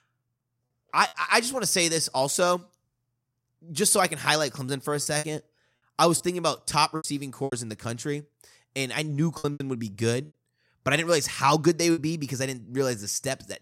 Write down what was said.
I I just want to say this also just so I can highlight Clemson for a second. I was thinking about top receiving cores in the country, and I knew Clemson would be good, but I didn't realize how good they would be because I didn't realize the steps that